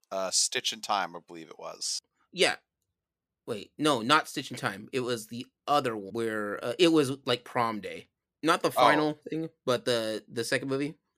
Uh, Stitch in Time, I believe it was. Yeah. Wait, no, not stitch in time. It was the other one where uh, it was like prom day, not the final oh. thing, but the the second movie.